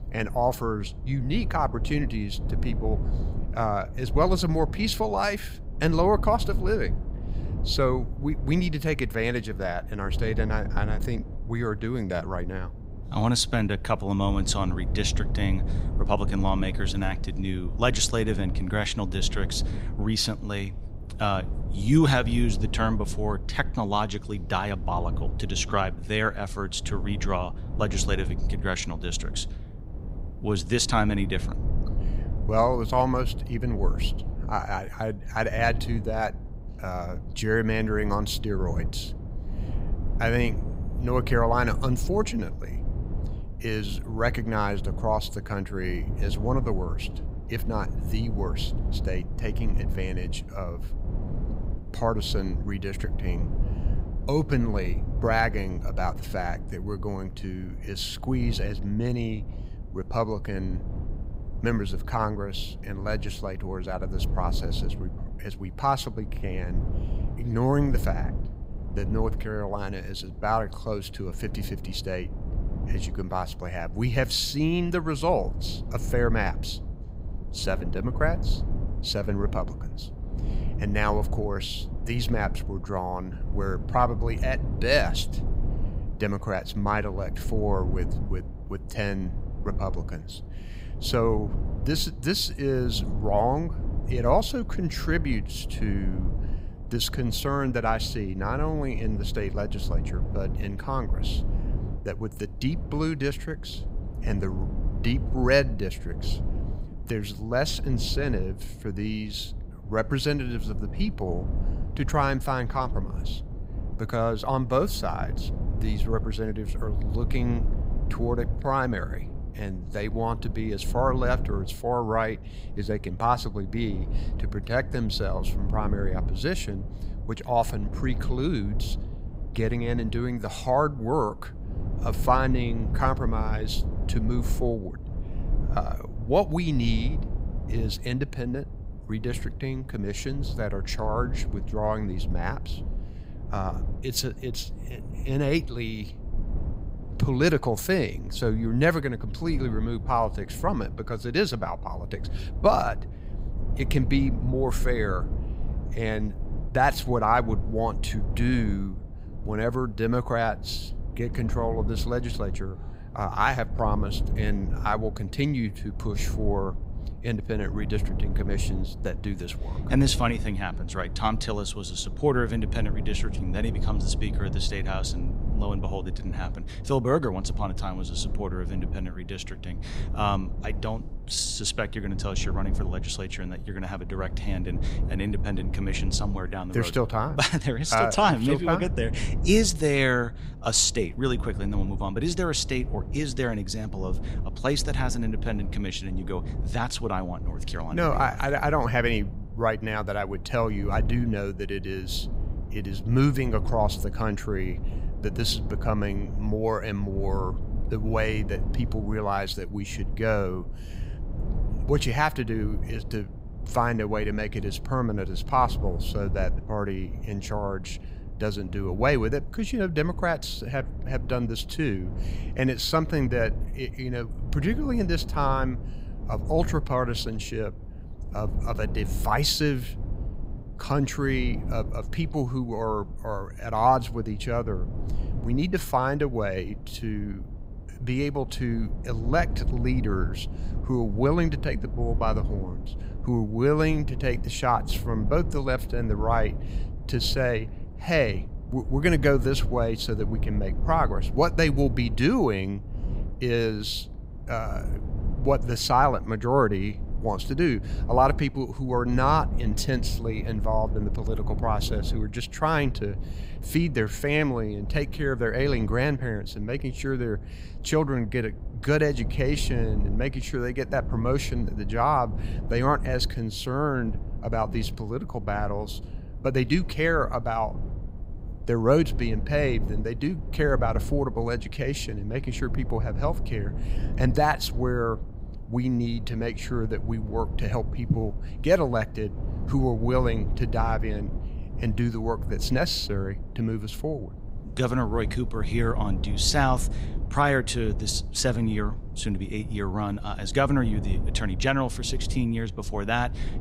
and offers unique opportunities to people, uh, as well as a more peaceful life and lower cost of living. So, we, we need to take advantage of that in our state, and I, and I think we are doing that right now. I want to spend a couple of moments on redistricting. Republican lawmakers enacted new legislative and congressional districts recently. Uh, you have used the term before technologically diabolical to describe their efforts to redraw legislative and congressional districts. was this time any different? well, it was almost even worse. I, I, I'd, I'd add to that uh, gerrymandering on steroids. i think north carolina, unfortunately, is recognized across the country as one of the worst, if not the worst, state taking advantage of. Partisan redistricting, openly bragging about the fact that we're going to squeeze as many Republican members of Congress and legislators out of this process as we, as we possibly can, ignoring the fact that North Carolina is about as close to a 50 50 state as you can possibly have. We have seen the results of fair maps. Seven Democrats, seven Republicans. And now, of course, these maps were drawn where probably at best Democrats might elect four with, with with 10 Republicans. So this this is wrong. It also contributes to this concern that I see not only in the state legislature, but in Congress, that with the deep blue districts and the deep red districts, there's less incentive for these. Representatives of the people to try and find compromise. Mm-hmm. Because on both sides, these representatives are looking toward a primary and they want to be as far left or as far right as they can possibly be to protect themselves from primary opposition, which often precludes getting in and doing the hard work of finding compromise to move forward. Uh, what we need is independent. Redistricting commissions that are charged with drawing these maps. Uh, it's, a, it's an innately political thing. So you're never going to completely remove politics from it because it is about politics, but it can be more fair. And that's what I would want to do whenever Democrats get control of this legislature. Uh, I have promised and I will continue to push for independent redistricting commissions that do this work and this funny thing happens right tom tillis was a supporter of independent redistricting then he becomes the speaker of the state house and lo and behold it didn't happen phil berger once upon a time was a supporter of independent redistricting um, i don't suspect you're going to tell us you're running for the legislature and that you're going to have a direct hand in an independent commission somewhere down the there's road. There's still time. there is still uh, time. Still Maybe we'll time. get there. Is there a state really quickly and then we'll move on, but is there a state or is there an example of a place that has an independent commission and you go, that's what I want North Carolina. No, to I, I, I don't have any right now that I would tell you. I do know that it is, it is moving across the country, that this is becoming more and more the way that people realize that we should go what you have to do is to find a way to make it as permanent as possible so that the party in charge doesn't do away with it because you know democrats have have done this too and it's something that you know particularly in this time of ultra partisanship of of a divisive country of, of people who are are at odds with each other we need to find a way to be able to elect leaders who are willing to take the bull by the horns, who are willing to take the shots from both the left and the right to say, hey, we're going to go this way so that we can make progress. What they will be doing is uh, what the silent majority. Wants to do. A lot of people who are not intensely involved in the political process, who are just trying to feed their family and take care of their ailing grandparents and making sure their children get a good education and making sure they get that promotion at the job, they aren't as concerned about these political battles, but they do care about their roads being paved and they do care about affordable education and making sure people have health care. And that's where. We need to make sure that we work to help people get elected who are willing to dive in and do the work that's necessary to move us forward. Governor Roy Cooper here on Due South, prior to this seven year, soon to be eight year run uh, as governor, you were the attorney general for 16 years. Before that,